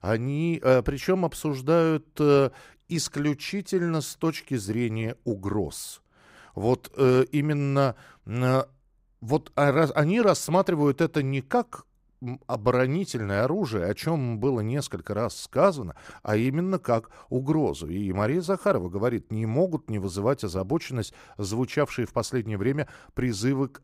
Они причем обсуждают исключительно с точки зрения угроз. Вот именно... Вот они рассматривают это не как оборонительное оружие, о чем было несколько раз сказано, а именно как угрозу. И Мария Захарова говорит, не могут не вызывать озабоченность звучавшие в последнее время призывы к